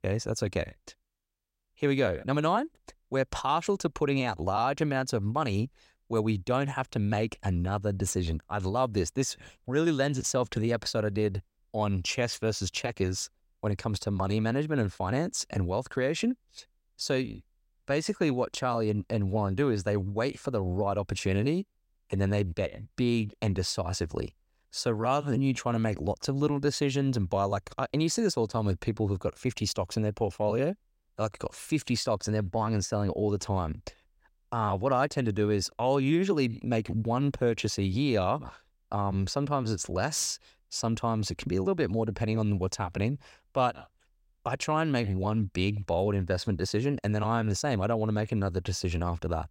so that's okay. Here we go. Number nine, we're partial to putting out large amounts of money where we don't have to make another decision. I love this. This really lends itself to the episode I did on chess versus checkers when it comes to money management and finance and wealth creation. So, basically what charlie and, and Juan do is they wait for the right opportunity and then they bet big and decisively so rather than you trying to make lots of little decisions and buy like uh, and you see this all the time with people who've got 50 stocks in their portfolio like got 50 stocks and they're buying and selling all the time uh, what i tend to do is i'll usually make one purchase a year um, sometimes it's less sometimes it can be a little bit more depending on what's happening but I try and make one big bold investment decision and then I'm the same. I don't want to make another decision after that.